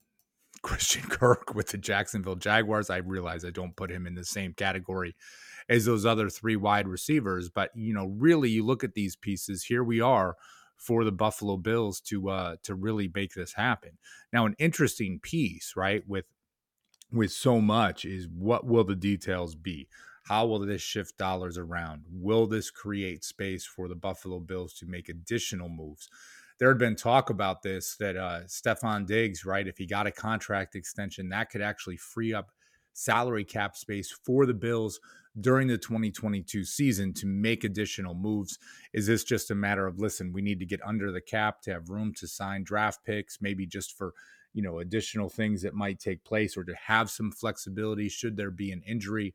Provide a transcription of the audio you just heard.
Christian Kirk with the Jacksonville Jaguars. I realize I don't put him in the same category as those other three wide receivers, but you know, really, you look at these pieces. Here we are for the Buffalo Bills to uh, to really make this happen. Now, an interesting piece, right? With with so much, is what will the details be? how will this shift dollars around will this create space for the buffalo bills to make additional moves there had been talk about this that uh, stefan diggs right if he got a contract extension that could actually free up salary cap space for the bills during the 2022 season to make additional moves is this just a matter of listen we need to get under the cap to have room to sign draft picks maybe just for you know additional things that might take place or to have some flexibility should there be an injury